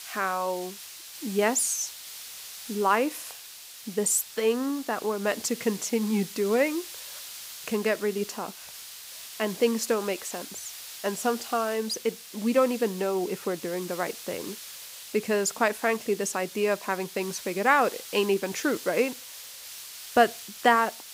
how yes life this thing that we're meant to continue doing can get really tough and things don't make sense and sometimes it we don't even know if we're doing the right thing because quite frankly this idea of having things figured out ain't even true right but that